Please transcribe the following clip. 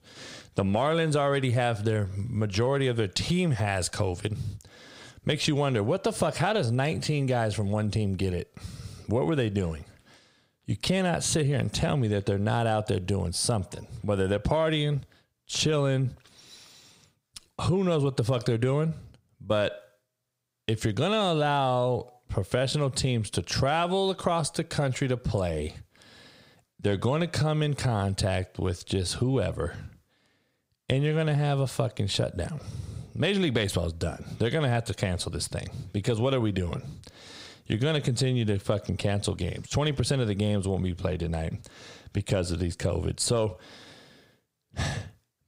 the marlins already have their majority of their team has covid Makes you wonder, what the fuck? How does 19 guys from one team get it? What were they doing? You cannot sit here and tell me that they're not out there doing something, whether they're partying, chilling, who knows what the fuck they're doing. But if you're going to allow professional teams to travel across the country to play, they're going to come in contact with just whoever, and you're going to have a fucking shutdown. Major League Baseball's done. They're going to have to cancel this thing. Because what are we doing? You're going to continue to fucking cancel games. 20% of the games won't be played tonight because of these COVID. So